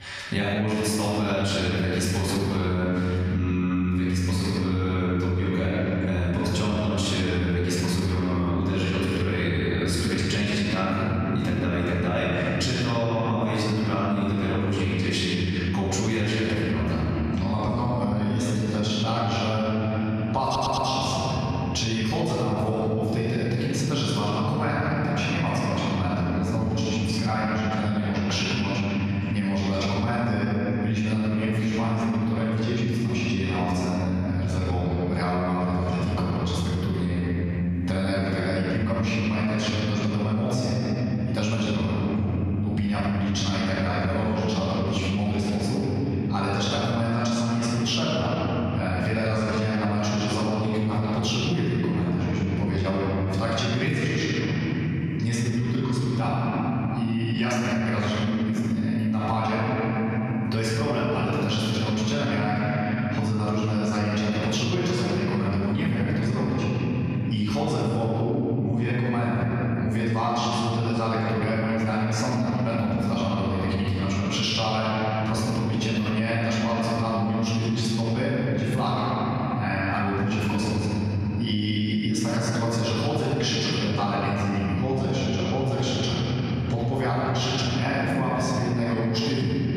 jak ułożyć stopę czy w jaki sposób w jaki sposób tą piłkę podciągnąć, w jaki sposób ją uderzyć, od której, z którejś części tak? i tak dalej, i tak dalej. Czy to ma wyjść naturalnie i dopiero później gdzieś coachujesz? Jak to wygląda? No, na pewno jest też tak, że patrzę sobie, czyli chodzę tam wokół, bo w tej te- technice też jest ważna komenda i tam się nie ma co bać komendy, bo my znowu poszliśmy w skrajność, że trener nie może krzyknąć, nie może dać komendy, Byliśmy na turnieju w Hiszpanii z deduktorem, widzieliśmy, co tam się dzieje na ławce rezerwowych w Realu Madryt, Atletico podczas tego turnieju. Trenerów i tak dalej. I piłka, musimy pamiętać, że to też będą emocje. I też będzie trochę huku. Opinia publiczna i tak dalej. Wiadomo, że trzeba to robić w mądry sposób, ale też ta komenda czasami jest potrzebna. Wiele razy widziałem na meczu, że zawodnik nawet potrzebuje tej komendy, żebyś mu powiedział w trakcie gry coś krzyknął. Nie stój tu, tylko stój tam. I jasne, jak grasz z nim, nim na padzie. To jest problem, ale ty też jesteś nauczycielem. Ja jak chodzę na różne zajęcia, to potrzebuję czasami tej komendy, bo nie wiem, jak to zrobić. I chodzę wokół, mówię, komendy. Mówię, dwa, trzy złote detale, które moim zdaniem są tam i będą powtarzane do tej techniki, na przykład przy szczale, prostym podbiciem. No nie, dasz palców na dół, nie usztywnisz stopy, będzie flag albo pójdzie w kosmos. I jest taka sytuacja, że chodzę i krzyczę te detale między nimi. Chodzę, krzyczę, chodzę, krzyczę. Podpowiadam, krzyczę, nie? Wyłapię sobie jednego usztywni,